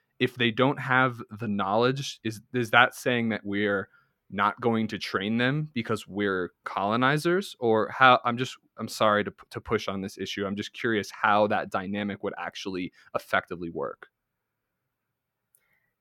if they don't have the knowledge is is that saying that we are not going to train them because we're colonizers or how i'm just i'm sorry to, to push on this issue i'm just curious how that dynamic would actually effectively work